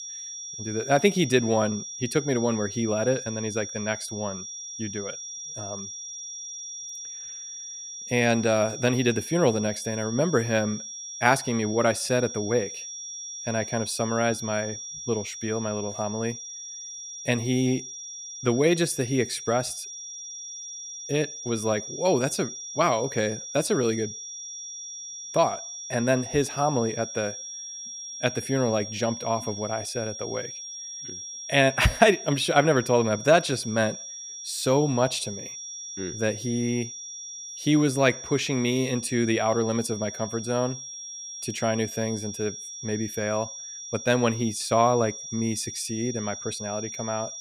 and do that." I think he did one. He took me to one where he led it, and then he's like, "The next one, you do it." Um, and uh, then he did the funeral the next day, and I remember him asking me what I said at the wake, and I kind of summarized my little spiel, my little homily. And he the way just that he expressed it was like, whoa, that's a wow, okay, that's a really good thought. And then his homily at the at the funeral like jumped off of what I said at the wake. Mm. And I am sure I've never told him that, but that just meant so much to me mm. that he he was like pushing me into the outer limits of my comfort zone to try new things and to maybe fail. But then, when he saw like me succeed and my personality come out,